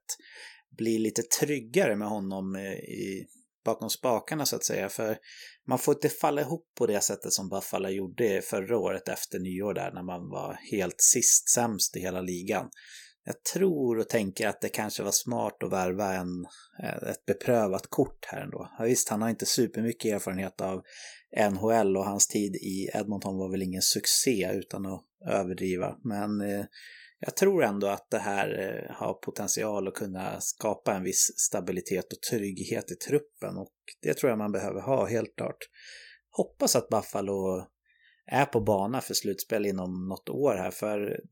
blir lite tryggare med honom bakom spakarna så att säga. För man får inte falla ihop på det sättet som Buffala gjorde förra året efter nyår där när man var helt sist, sämst i hela ligan. Jag tror och tänker att det kanske var smart att värva en, ett beprövat kort här ändå. Visst, han har inte supermycket erfarenhet av NHL och hans tid i Edmonton var väl ingen succé utan att överdriva. Men jag tror ändå att det här har potential att kunna skapa en viss stabilitet och trygghet i truppen. Och Det tror jag man behöver ha, helt klart. Hoppas att Buffalo är på bana för slutspel inom något år här, för